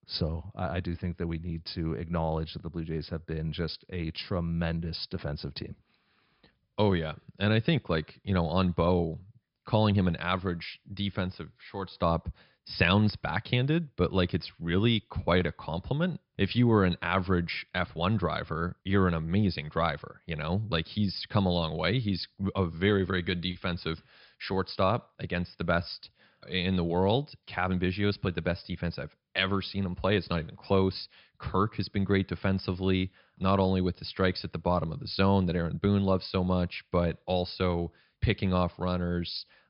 So I, I do think that we need to acknowledge that the Blue Jays have been just a tremendous defensive team. Oh yeah, and I think like you know on Bo, calling him an average defensive shortstop. Sounds backhanded, but like it's really quite a compliment. If you were an average F1 driver, you're an amazing driver, you know? Like he's come a long way. He's a very, very good defensive shortstop against the best in the world. Kevin Biggio has played the best defense I've ever seen him play. It's not even close. Kirk has been great defensively, not only with the strikes at the bottom of the zone that Aaron Boone loves so much, but also picking off runners